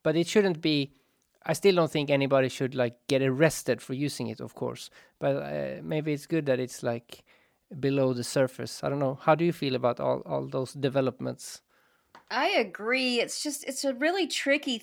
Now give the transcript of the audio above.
but it shouldn't be I still don't think anybody should like get arrested for using it, of course, but uh, maybe it's good that it's like below the surface. I don't know how do you feel about all, all those developments? I agree. It's just it's a really tricky